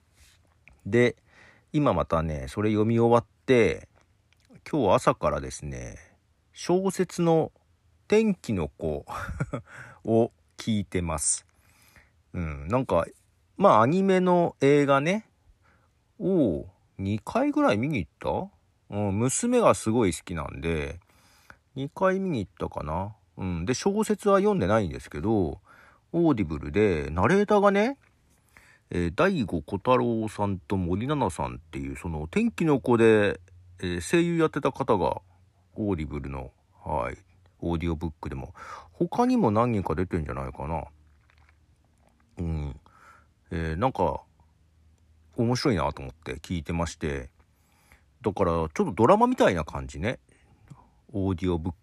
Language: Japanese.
で、今またね、それ読み終わって、今日朝からですね、小説の天気の子を聞いてます。うん、なんか、まあアニメの映画ね、おお、2回ぐらい見に行った、うん、娘がすごい好きなんで、2回見に行ったかな、うん。で、小説は読んでないんですけど、オーディブルでナレーターがね、えー、大悟小太郎さんと森七菜さんっていうその天気の子で声優やってた方がオーディブルのはいオーディオブックでも他にも何人か出てんじゃないかなうん、えー、なんか面白いなと思って聞いてましてだからちょっとドラマみたいな感じねオーディオブ